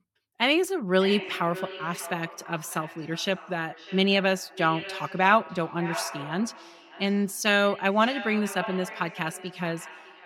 I think it's a really powerful aspect of self leadership that many of us don't talk about, don't understand. And so I wanted to bring this up in this podcast because